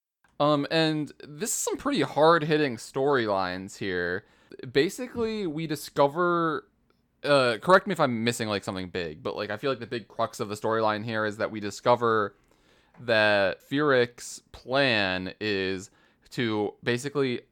Um and this is some pretty hard-hitting storylines here. Basically, we discover uh, correct me if I'm missing, like, something big, but, like, I feel like the big crux of the storyline here is that we discover that Furyk's plan is to basically